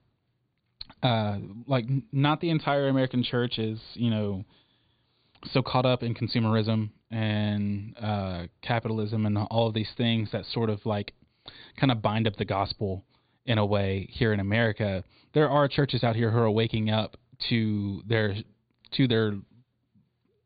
Uh, like, n- not the entire American church is, you know, so caught up in consumerism and uh, capitalism and all of these things that sort of like kind of bind up the gospel in a way here in america there are churches out here who are waking up to their to their